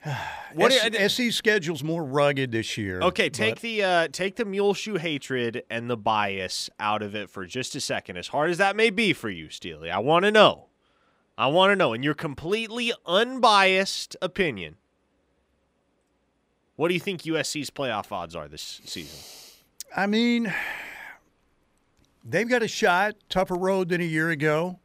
Maybe. SE's schedule's more rugged this year. Okay, take but. the uh, take the mule shoe hatred and the bias out of it for just a second. As hard as that may be for you, Steely, I want to know. I want to know. In your completely unbiased opinion. What do you think USC's playoff odds are this season? I mean, they've got a shot, tougher road than a year ago,